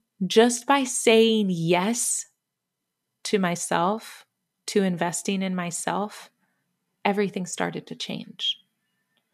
just by saying yes to myself, to investing in myself, everything started to change.